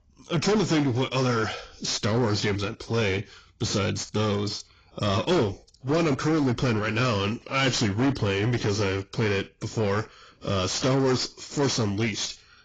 I'm trying to think of what other Star Wars games I've played besides those. Uh oh, one I'm currently playing right now and I actually replaying because I've played it before. Uh Star Wars Force Unleashed.